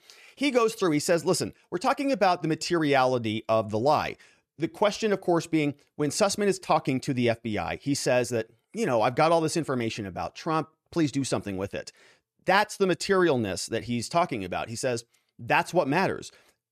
He goes through, he says, listen, we're talking about the materiality of the lie. The question, of course, being when Sussman is talking to the FBI, he says that, you know, I've got all this information about Trump, please do something with it. That's the materialness that he's talking about. He says, that's what matters